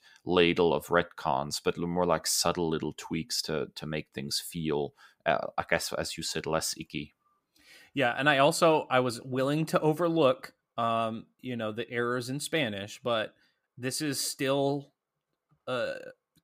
ladle of retcons, but more like subtle little tweaks to, to make things feel, uh, I guess, as you said, less icky yeah and i also i was willing to overlook um, you know the errors in spanish but this is still